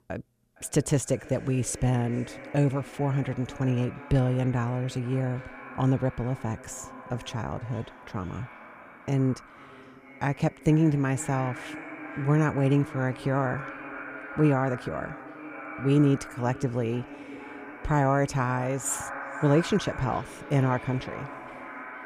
a statistic that we spend over $428 billion a year on the ripple effects of childhood trauma. And I kept thinking to myself, we're not waiting for a cure. We are the cure. We need to collectively prioritize relationship health in our country.